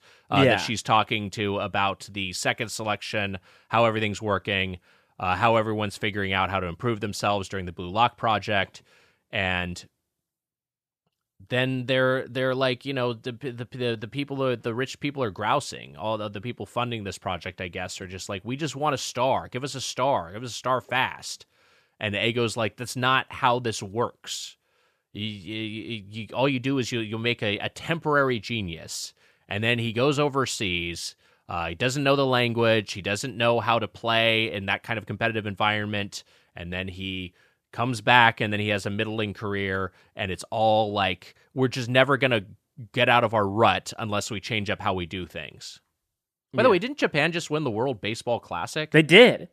uh, yeah. that she's talking to about the second selection how everything's working uh, how everyone's figuring out how to improve themselves during the blue lock project and then they're they're like you know the the the, the people are, the rich people are grousing. All the, the people funding this project, I guess, are just like, we just want a star. Give us a star. Give us a star fast. And Ego's like that's not how this works. You, you, you, you, all you do is you, you make a, a temporary genius, and then he goes overseas. Uh, he doesn't know the language. He doesn't know how to play in that kind of competitive environment, and then he comes back and then he has a middling career and it's all like we're just never gonna get out of our rut unless we change up how we do things by yeah. the way didn't japan just win the world baseball classic they did